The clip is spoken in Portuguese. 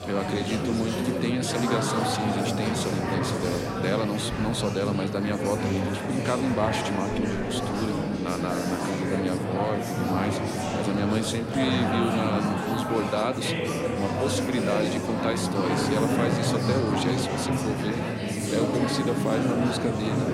Eu acredito muito que tem essa ligação sim. A gente tem essa lembrança dela, dela não, não só dela, mas da minha avó também. A gente brincava embaixo de máquina de costura na, na, na casa da minha avó e tudo mais. Mas a minha mãe sempre viu na, nos bordados uma possibilidade de contar histórias. E ela faz isso até hoje. Aí, se você for ver, é o que a Anicida faz na música dele.